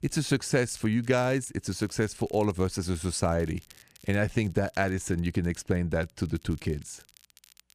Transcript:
it's a success for you guys it's a success for all of us as a society and i think that addison you can explain that to the two kids